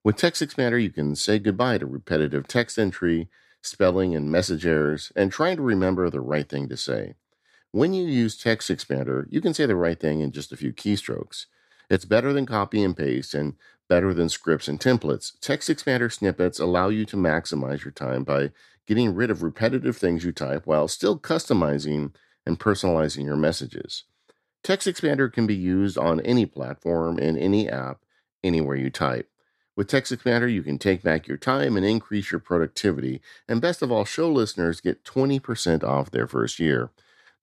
With Text Expander, you can say goodbye to repetitive text entry, spelling and message errors, and trying to remember the right thing to say. When you use Text Expander, you can say the right thing in just a few keystrokes. It's better than copy and paste and better than scripts and templates. Text Expander snippets allow you to maximize your time by getting rid of repetitive things you type while still customizing and personalizing your messages. Text Expander can be used on any platform, in any app, anywhere you type. With Text Expander, you can take back your time and increase your productivity. And best of all, show listeners get 20% off their first year